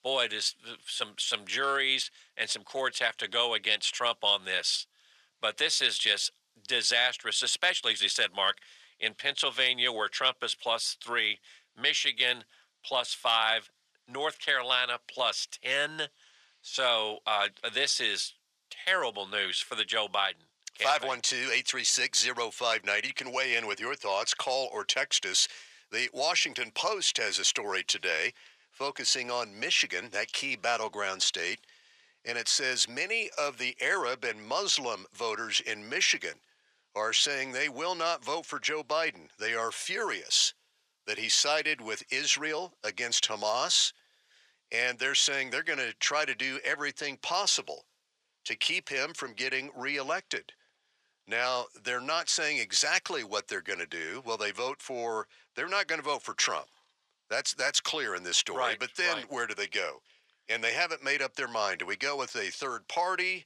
boy, does some some juries and some courts have to go against Trump on this? But this is just disastrous, especially as you said, Mark, in Pennsylvania where Trump is plus three, Michigan plus five, North Carolina plus ten. So, uh, this is terrible news for the Joe Biden. 512 836 0590. You can weigh in with your thoughts, call or text us. The Washington Post has a story today focusing on Michigan, that key battleground state. And it says many of the Arab and Muslim voters in Michigan are saying they will not vote for Joe Biden. They are furious that he sided with Israel against Hamas. And they're saying they're gonna to try to do everything possible to keep him from getting reelected. Now, they're not saying exactly what they're gonna do. Well they vote for they're not gonna vote for Trump. That's that's clear in this story. Right, but then right. where do they go? And they haven't made up their mind. Do we go with a third party,